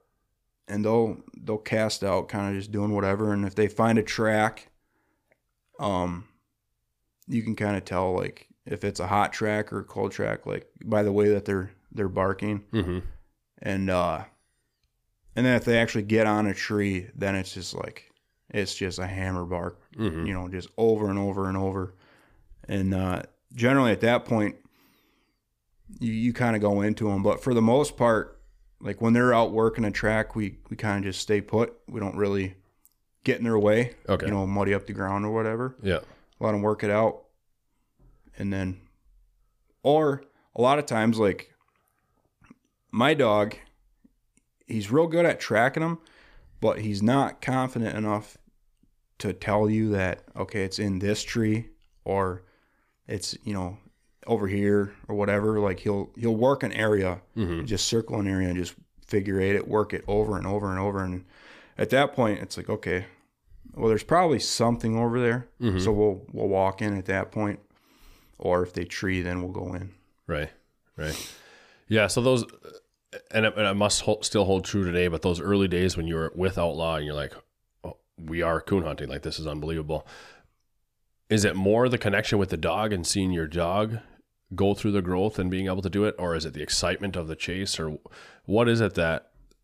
and they'll, they'll cast out kind of just doing whatever. And if they find a track, um, you can kind of tell like if it's a hot track or a cold track, like by the way that they're, they're barking. Mm-hmm. And, uh, and then, if they actually get on a tree, then it's just like, it's just a hammer bark, mm-hmm. you know, just over and over and over. And uh, generally, at that point, you, you kind of go into them. But for the most part, like when they're out working a track, we, we kind of just stay put. We don't really get in their way, okay. you know, muddy up the ground or whatever. Yeah. Let them work it out. And then, or a lot of times, like my dog he's real good at tracking them but he's not confident enough to tell you that okay it's in this tree or it's you know over here or whatever like he'll he'll work an area mm-hmm. just circle an area and just figure it work it over and over and over and at that point it's like okay well there's probably something over there mm-hmm. so we'll we'll walk in at that point or if they tree then we'll go in right right yeah so those and i must still hold true today but those early days when you were with outlaw and you're like oh, we are coon hunting like this is unbelievable is it more the connection with the dog and seeing your dog go through the growth and being able to do it or is it the excitement of the chase or what is it that